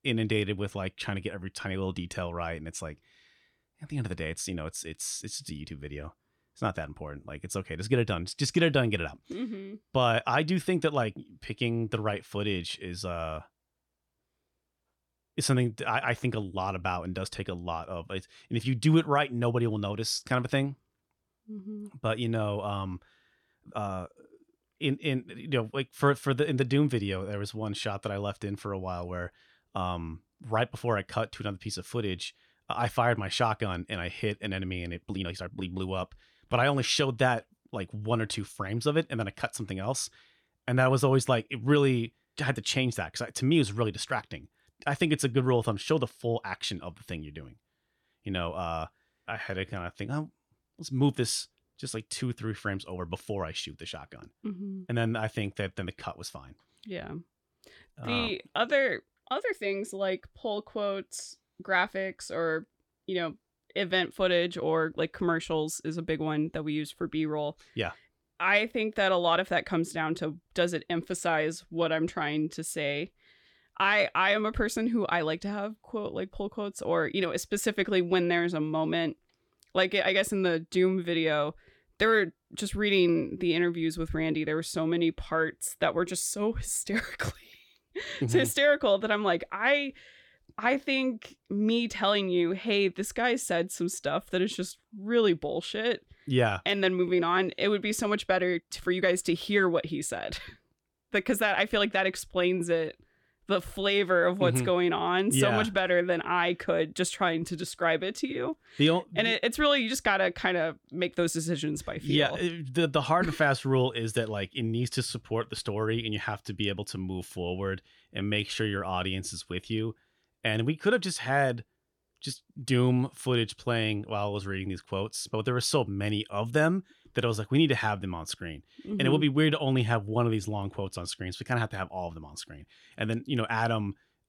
inundated with like trying to get every tiny little detail right. And it's like, at the end of the day, it's you know, it's it's it's just a YouTube video. It's not that important. Like it's okay. Just get it done. Just get it done. And get it out. Mm-hmm. But I do think that like picking the right footage is uh is something that I, I think a lot about and does take a lot of. And if you do it right, nobody will notice. Kind of a thing. Mm-hmm. But you know, um, uh, in in you know like for for the in the doom video, there was one shot that I left in for a while where, um, right before I cut to another piece of footage. I fired my shotgun and I hit an enemy and it, ble- you know, he started ble- blew up. But I only showed that like one or two frames of it and then I cut something else, and that was always like it really I had to change that because to me it was really distracting. I think it's a good rule of thumb: show the full action of the thing you're doing. You know, uh, I had to kind of think, oh, let's move this just like two three frames over before I shoot the shotgun, mm-hmm. and then I think that then the cut was fine. Yeah, the um, other other things like pull quotes graphics or you know event footage or like commercials is a big one that we use for b-roll. Yeah. I think that a lot of that comes down to does it emphasize what I'm trying to say? I I am a person who I like to have quote like pull quotes or you know specifically when there's a moment like I guess in the doom video they were just reading the interviews with Randy there were so many parts that were just so hysterically mm-hmm. so hysterical that I'm like I i think me telling you hey this guy said some stuff that is just really bullshit yeah and then moving on it would be so much better to, for you guys to hear what he said because that i feel like that explains it the flavor of what's mm-hmm. going on yeah. so much better than i could just trying to describe it to you the old, the, and it, it's really you just gotta kind of make those decisions by feel yeah it, the, the hard and fast rule is that like it needs to support the story and you have to be able to move forward and make sure your audience is with you and we could have just had just Doom footage playing while I was reading these quotes, but there were so many of them that I was like, we need to have them on screen, mm-hmm. and it would be weird to only have one of these long quotes on screen. So we kind of have to have all of them on screen. And then you know, Adam